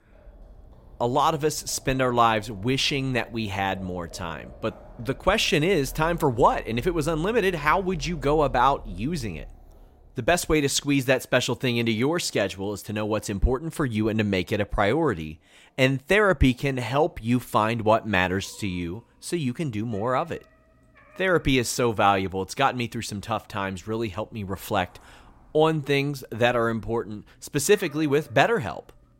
A lot of us spend our lives wishing that we had more time. But the question is time for what? And if it was unlimited, how would you go about using it? The best way to squeeze that special thing into your schedule is to know what's important for you and to make it a priority. And therapy can help you find what matters to you so you can do more of it. Therapy is so valuable. It's gotten me through some tough times, really helped me reflect on things that are important, specifically with BetterHelp.